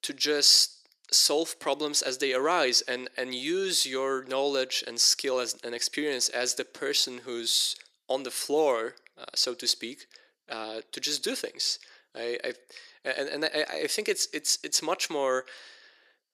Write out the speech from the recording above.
to just solve problems as they arise, and, and use your knowledge and skill as, and experience as the person who's on the floor, uh, so to speak, uh, to just do things. I, I and, and I, I think it's it's it's much more